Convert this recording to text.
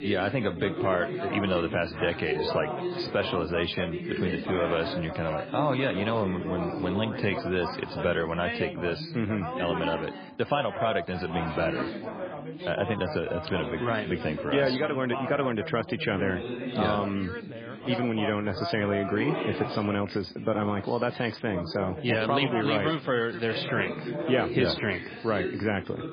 yeah, I think a big part, even though the past decade, is like specialization between the two of us, and you're kind of like, oh yeah, you know when, when when Link takes this, it's better when I take this mm-hmm. element of it. The final product ends up being better. I think that's a that's been a big, right. big thing for yeah, us. Yeah, you got to learn you got to learn to trust each other, yeah. um, even when you don't necessarily agree. If it's someone else's, but I'm like, well, that's Hank's thing, so yeah, he's probably leave, right. leave room for their strength. Yeah, his yeah. strength. Right. Exactly.